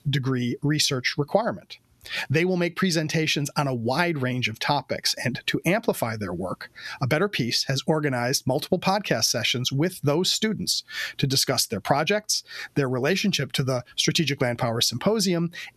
degree research requirement. They will make presentations on a wide range of topics, and to amplify their work, A Better Piece has organized multiple podcast sessions with those students to discuss their projects, their relationship to the Strategic Land Power Symposium,